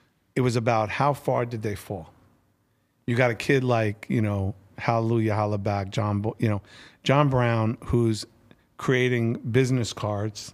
it was about how far did they fall you got a kid like you know hallelujah hollaback john Bo- you know john brown who's creating business cards